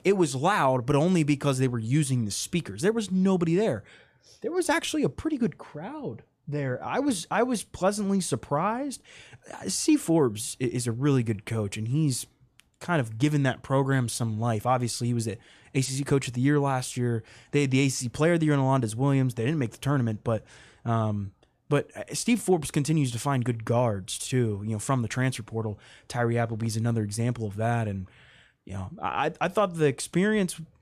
it was loud, but only because they were using the speakers. There was nobody there. There was actually a pretty good crowd there. I was I was pleasantly surprised. C. Forbes is a really good coach and he's Kind of given that program some life. Obviously, he was at ACC Coach of the Year last year. They had the ACC Player of the Year in Alondez Williams. They didn't make the tournament, but um, but Steve Forbes continues to find good guards too. You know, from the transfer portal, Tyree Appleby's another example of that. And you know, I, I thought the experience